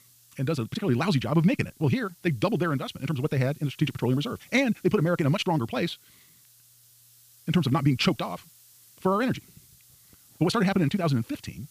and does a particularly lousy job of making it well here they doubled their investment in terms of what they had in the strategic petroleum reserve and they put america in a much stronger place in terms of not being choked off for our energy but what started happening in